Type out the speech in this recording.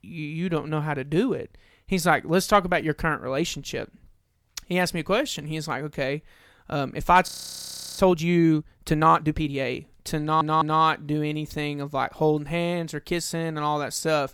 you don't know how to do it he's like let's talk about your current relationship he asked me a question he's like okay um, if i told you to not do pda to not do anything of like holding hands or kissing and all that stuff